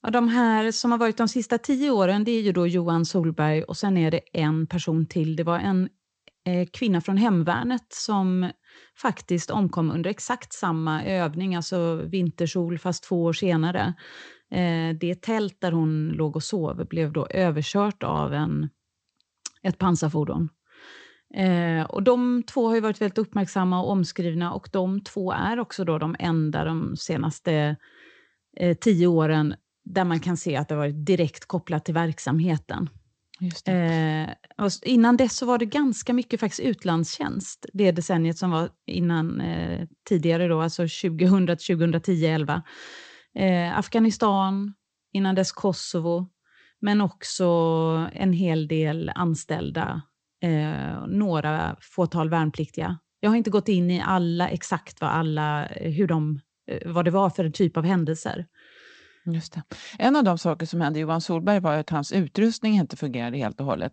Ja, de här som har varit de sista tio åren, det är ju då Johan Solberg och sen är det en person till. Det var en kvinna från Hemvärnet som faktiskt omkom under exakt samma övning. Alltså vintersol, fast två år senare. Det tält där hon låg och sov blev då överkört av en, ett pansarfordon. Och de två har ju varit väldigt uppmärksamma och omskrivna. och De två är också då de enda de senaste tio åren där man kan se att det varit direkt kopplat till verksamheten. Det. Eh, och innan dess så var det ganska mycket faktiskt utlandstjänst, det decenniet som var innan eh, tidigare, då, alltså 2000-2010-2011. Eh, Afghanistan, innan dess Kosovo, men också en hel del anställda, eh, några fåtal värnpliktiga. Jag har inte gått in i alla exakt vad, alla, hur de, vad det var för en typ av händelser. Just det. En av de saker som hände Johan Solberg var att hans utrustning inte fungerade helt och hållet.